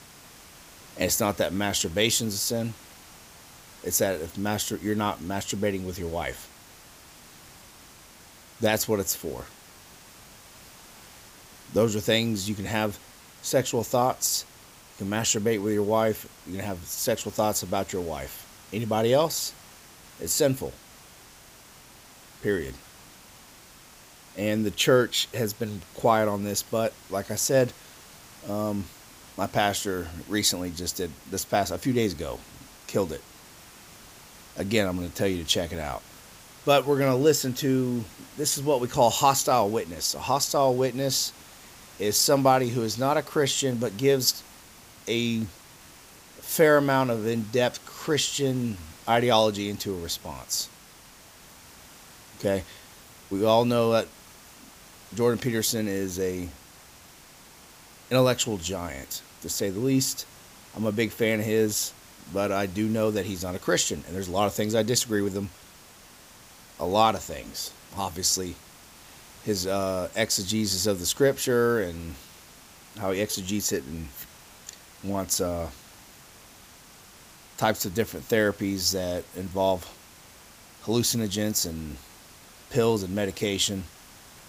And it's not that masturbation is a sin. It's that if master, you're not masturbating with your wife. That's what it's for. Those are things you can have. Sexual thoughts. You can masturbate with your wife. You can have sexual thoughts about your wife. Anybody else. It's sinful. Period. And the church has been quiet on this. But like I said, um, my pastor recently just did this past a few days ago, killed it. Again, I'm going to tell you to check it out. But we're going to listen to this is what we call hostile witness. A hostile witness is somebody who is not a Christian, but gives a fair amount of in depth Christian ideology into a response. Okay. We all know that. Jordan Peterson is a intellectual giant, to say the least. I'm a big fan of his, but I do know that he's not a Christian, and there's a lot of things I disagree with him. A lot of things, obviously, his uh, exegesis of the Scripture and how he exegetes it, and wants uh, types of different therapies that involve hallucinogens and pills and medication.